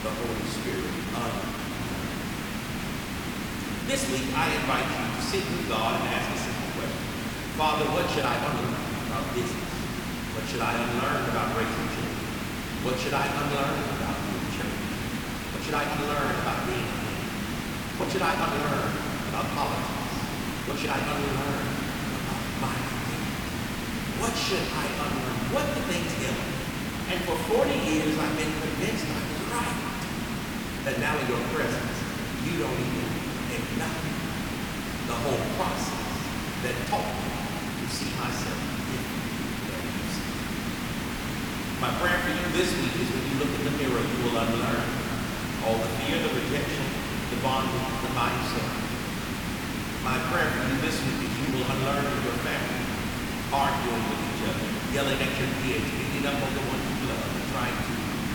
the Holy Spirit unlearn you? This week, I invite you to sit with God and ask a simple question Father, what should I unlearn about business? What should I unlearn about raising children? What should I unlearn about doing church? What should I unlearn about being a neighbor? What should I unlearn about politics? What should I unlearn about my identity? What should I unlearn? What did they tell me? And for 40 years, I've been convinced I was right. That now in your presence, you don't even acknowledge the whole process that taught me. To see myself different than you see me. My prayer for you this week is when you look in the mirror, you will unlearn all the fear, the rejection, the bondage, the mindset. My prayer for you this week is you will unlearn in your family, arguing with each other, yelling at your kids, beating up on the ones you love, and trying to